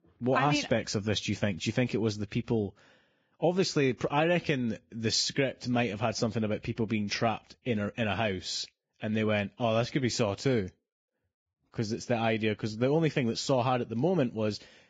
What I mean, aspects of this do you think? Do you think it was the people? Obviously, I reckon the script might have had something about people being trapped in a in a house, and they went, "Oh, this could be Saw too," because it's the idea. Because the only thing that Saw had at the moment was